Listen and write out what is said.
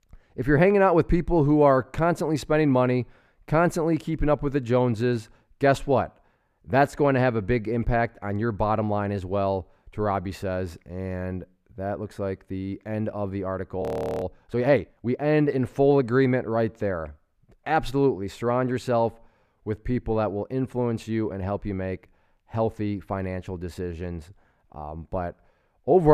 If you're hanging out with people who are constantly spending money, constantly keeping up with the Joneses, guess what? That's going to have a big impact on your bottom line as well, Tarabi says, and that looks like the end of the article. So hey, we end in full agreement right there. Absolutely. Surround yourself with people that will influence you and help you make healthy financial decisions. Um, but